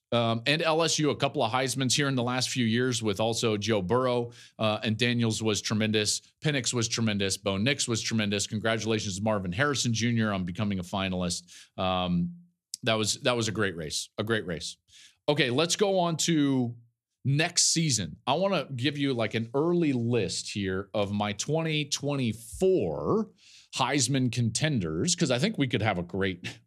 um, and LSU. A couple of Heisman's here in the last few years with also Joe Burrow. Uh, and Daniels was tremendous. Pennix was tremendous. Bo Nix was tremendous. Congratulations, to Marvin Harrison Jr. on becoming a finalist. Um, that, was, that was a great race. A great race. Okay, let's go on to next season. I want to give you like an early list here of my 2024 Heisman contenders because I think we could have a great